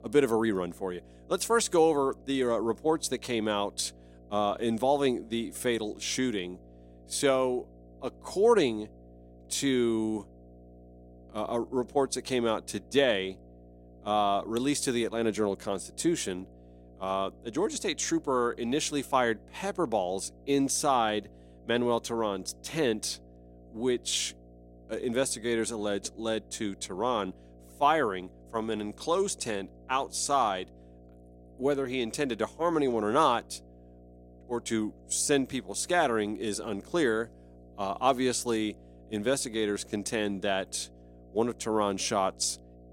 a bit of a rerun for you let's first go over the uh, reports that came out uh, involving the fatal shooting, so according to uh, reports that came out today, uh, released to the Atlanta Journal-Constitution, uh, a Georgia State trooper initially fired pepper balls inside Manuel Tehran's tent, which uh, investigators allege led to Tehran firing from an enclosed tent outside, whether he intended to harm anyone or not or to send people scattering is unclear uh, obviously investigators contend that one of tehran's shots